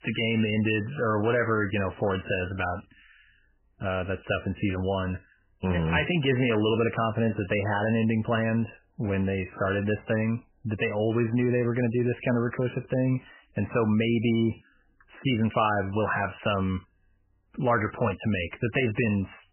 the game ended, or whatever, you know, Ford says about uh, that stuff in season one. Mm-hmm. I think gives me a little bit of confidence that they had an ending planned when they started this thing, that they always knew they were going to do this kind of recursive thing. And so maybe season five will have some larger point to make that they've been,